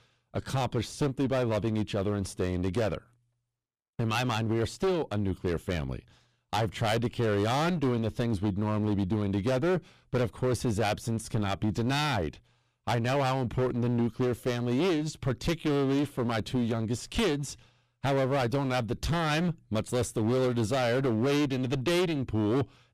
accomplished simply by loving each other and staying together in my mind we are still a nuclear family. i've tried to carry on doing the things we'd normally be doing together but of course his absence cannot be denied. i know how important the nuclear family is particularly for my two youngest kids however i don't have the time much less the will or desire to wade into the dating pool